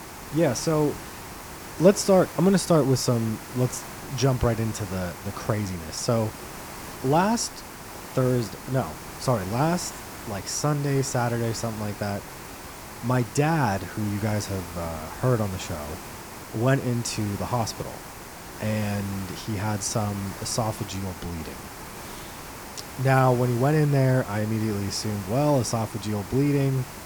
yeah so let's start i'm going to start with some let's jump right into the, the craziness so last thursday no sorry last like sunday saturday something like that my dad who you guys have uh, heard on the show went into the hospital And he had some esophageal bleeding. Now, when he went in there, I immediately assumed well, esophageal bleeding,